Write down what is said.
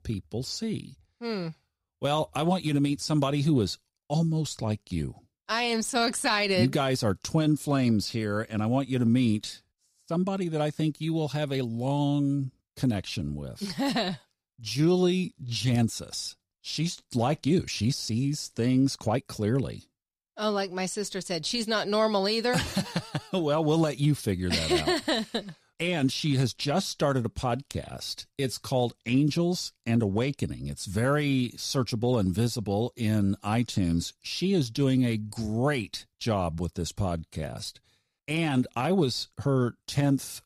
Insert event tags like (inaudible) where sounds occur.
people see. Hmm. Well, I want you to meet somebody who is almost like you. I am so excited. You guys are twin flames here, and I want you to meet somebody that I think you will have a long connection with. (laughs) Julie Jansis. She's like you, she sees things quite clearly. Oh, like my sister said, she's not normal either. (laughs) Well, we'll let you figure that out. (laughs) and she has just started a podcast. It's called Angels and Awakening. It's very searchable and visible in iTunes. She is doing a great job with this podcast. And I was her 10th uh,